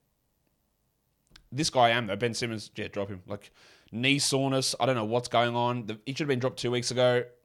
This guy I am, though. Ben Simmons, yeah, drop him. Like, knee soreness. I don't know what's going on. He should have been dropped two weeks ago,